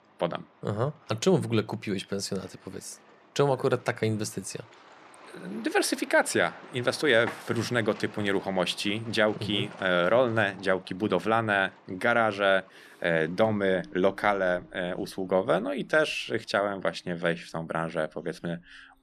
podam. Aha. A czemu w ogóle kupiłeś pensjonaty, powiedz? Czemu akurat taka inwestycja? Dywersyfikacja. Inwestuję w różnego typu nieruchomości, działki mhm. rolne, działki budowlane, garaże, domy, lokale usługowe. No i też chciałem właśnie wejść w tą branżę, powiedzmy